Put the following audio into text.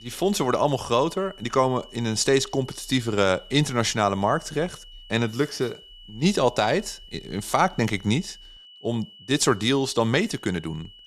die fondsen worden allemaal groter... en die komen in een steeds competitievere... internationale markt terecht... en het lukt ze niet altijd... vaak denk ik niet om dit soort deals dan mee te kunnen doen.